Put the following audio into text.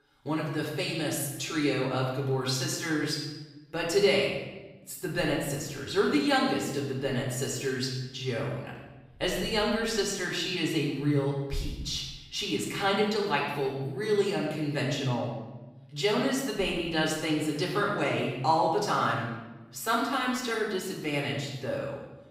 one of the famous trio of Gabor sisters. But today, it's the Bennett sisters. Or the youngest of the Bennett sisters, Joan. As the younger sister, she is a real peach. She is kind of delightful, really unconventional. Joan, as the baby, does things a different way all the time. Sometimes to her disadvantage, though.